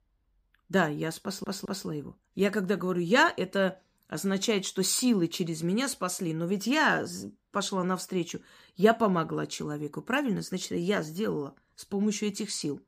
да я спасла его я когда говорю я это означает, что силы через меня спасли. Но ведь я пошла навстречу, я помогла человеку. Правильно, значит, я сделала с помощью этих сил.